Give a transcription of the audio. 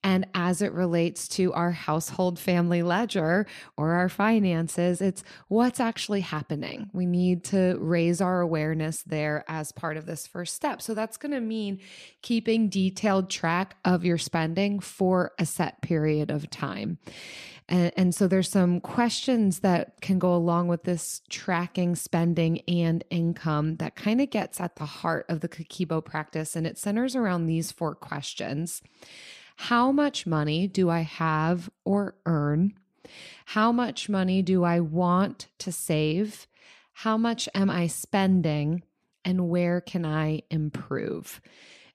and as it relates to our household family ledger or our finances it's what's actually happening we need to raise our awareness there as part of this first step so that's going to mean keeping detailed track of your spending for a set period of time and, and so there's some questions that can go along with this tracking spending and income um, that kind of gets at the heart of the Kikibo practice, and it centers around these four questions How much money do I have or earn? How much money do I want to save? How much am I spending? And where can I improve?